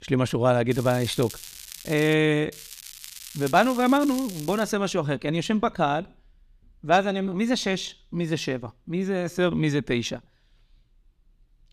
לי משהו רע להגיד, אבל אני אשתוק. Uh, ובאנו ואמרנו בואו נעשה משהו אחר, כי אני יושב בקהל. ואז אני אומר, מי זה שש? מי זה שבע? מי זה עשר? מי זה תשע?